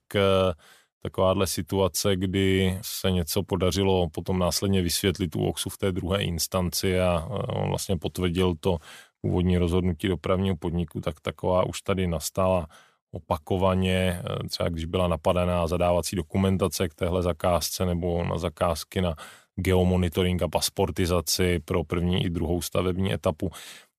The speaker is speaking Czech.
takováhle situace, kdy se něco podařilo potom následně vysvětlit u OXu v té druhé instanci a on vlastně potvrdil to úvodní rozhodnutí dopravního podniku, tak taková už tady nastala opakovaně, třeba když byla napadaná zadávací dokumentace k téhle zakázce nebo na zakázky na geomonitoring a pasportizaci pro první i druhou stavební etapu.